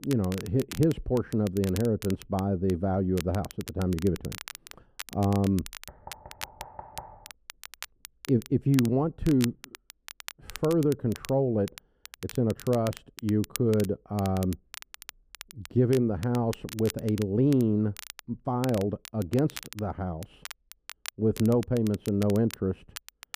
you know, his portion of the inheritance by the value of the house at the time you give it to him. Um, if, if you want to further control it, it's in a trust. You could um, give him the house with a lien filed against the house with no payments and no interest.